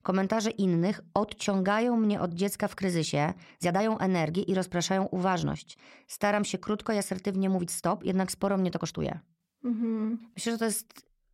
Komentarze innych odciągają mnie od dziecka w kryzysie, zjadają energię i rozpraszają uważność. Staram się krótko i asertywnie mówić, stop, jednak sporo mnie to kosztuje. Mhm. Myślę, że to jest